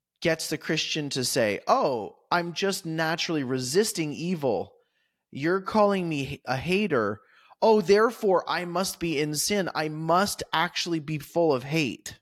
gets the Christian to say, Oh, I'm just naturally resisting evil. You're calling me a hater. Oh, therefore, I must be in sin. I must actually be full of hate.